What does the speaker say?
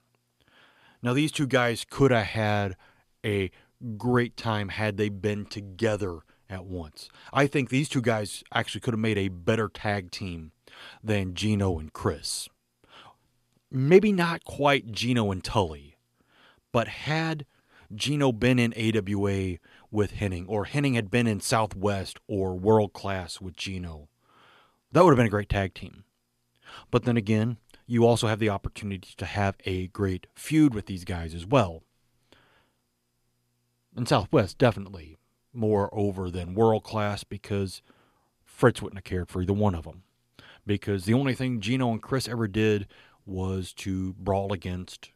Now, these two guys could have had a great time had they been together at once. I think these two guys actually could have made a better tag team than Gino and Chris. Maybe not quite Gino and Tully, but had gino been in awa with henning or henning had been in southwest or world class with gino that would have been a great tag team but then again you also have the opportunity to have a great feud with these guys as well in southwest definitely more over than world class because fritz wouldn't have cared for either one of them because the only thing gino and chris ever did was to brawl against